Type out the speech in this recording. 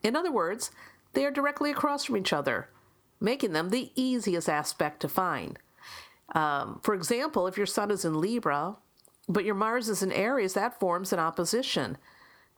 In other words, they are directly across from each other, making them the easiest aspect to find. Um, for example, if your Sun is in Libra, but your Mars is in Aries, that forms an opposition.